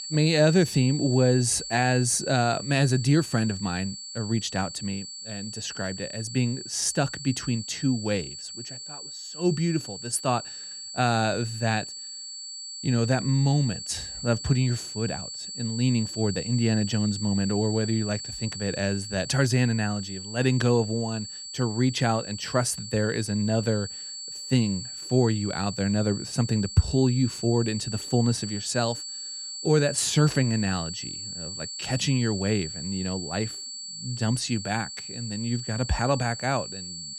My other theme was as uh, as a dear friend of mine reached out to me and described it as being stuck between two waves, which I thought was so beautiful. This thought uh, that. You know, that moment of putting your foot out and leaning forward, the Indiana Jones moment, or whether you like to think of it as that Tarzan analogy of letting go of one to reach out and trust that there is another thing for you out there, another something to pull you forward into the fullness of yourself, or that surfing analogy of like catching your wave and, you know, life dumps you back and then you've got to paddle back out and